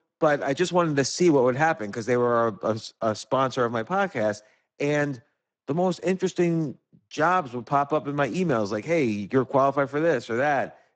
but I just wanted to see what would happen because they were a, a, a sponsor of my podcast, and the most interesting jobs would pop up in my emails, like, hey, you're qualified for this or that.